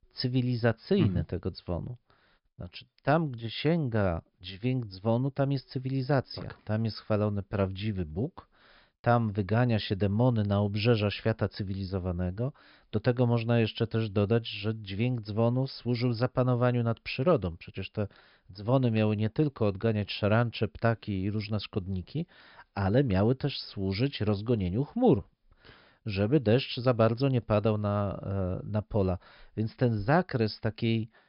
cywilizacyjny hmm. tego dzwonu. Znaczy, tam, gdzie sięga dźwięk dzwonu, tam jest cywilizacja. Tak. Tam jest chwalony, prawdziwy Bóg, tam wygania się demony na obrzeża świata cywilizowanego, do tego można jeszcze też dodać, że dźwięk dzwonu służył zapanowaniu nad przyrodą. Przecież te dzwony miały nie tylko odganiać szarancze, ptaki i różne szkodniki, ale miały też służyć rozgonieniu chmur, żeby deszcz za bardzo nie padał na, na pola. Więc ten zakres takiej.